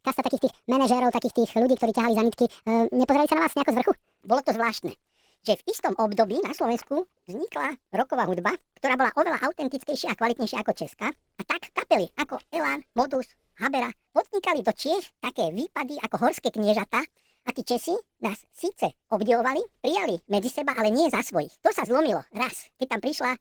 kasta takých tých manažérov, takých tých ľudí, ktorí ťahali za nitky. Nepozerali sa na vás nejako z vrchu? Bolo to zvláštne, že v istom období na Slovensku vznikla roková hudba, ktorá bola oveľa autentickejšia a kvalitnejšia ako Česká. A tak kapely ako Elan, Modus, Habera podnikali do Čiech také výpady ako horské kniežata. A tí Česi nás síce obdiovali, prijali medzi seba, ale nie za svojich. To sa zlomilo raz, keď tam prišla